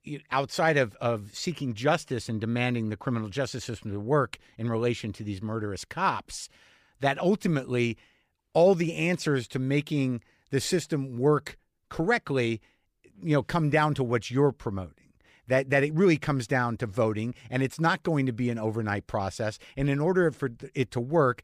out outside of, of seeking justice and demanding the criminal justice system to work in relation to these murderous cops, that ultimately all the answers to making the system work correctly, you know, come down to what you're promoting. That, that it really comes down to voting and it's not going to be an overnight process. And in order for it to work,